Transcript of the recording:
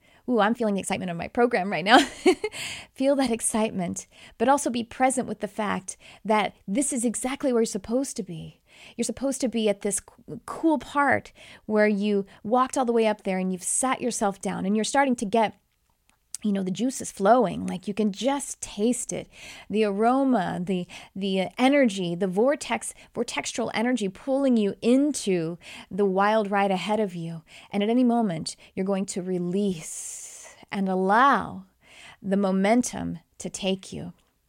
Ooh, I'm feeling the excitement of my program right now. Feel that excitement, but also be present with the fact that this is exactly where you're supposed to be. You're supposed to be at this cool part where you walked all the way up there and you've sat yourself down and you're starting to get you know, the juice is flowing, like you can just taste it the aroma, the, the energy, the vortex, vortextual energy pulling you into the wild ride ahead of you. And at any moment, you're going to release and allow the momentum to take you